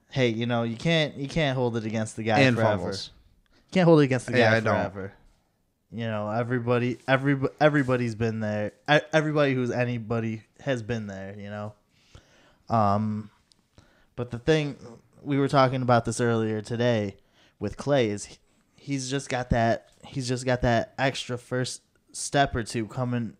Hey you know You can't You can't hold it against the guy and Forever fumbles. You Can't hold it against the guy yeah, Forever I don't. You know Everybody every, Everybody's been there Everybody who's anybody Has been there You know um, but the thing, we were talking about this earlier today with Clay, is he's just got that, he's just got that extra first step or two coming,